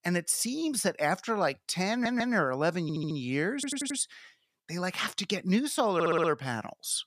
and it seems that after like 10 or 11 years they like have to get new solar panels